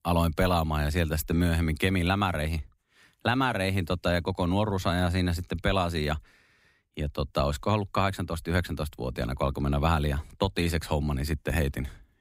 aloin pelaamaan ja sieltä sitten myöhemmin kemin lämäreihin lämäreihin tota, ja koko nuoruusajan ja siinä sitten pelasin. Ja, ja tota, olisiko ollut 18-19-vuotiaana, kun alkoi mennä vähän liian totiseksi homma, niin sitten heitin,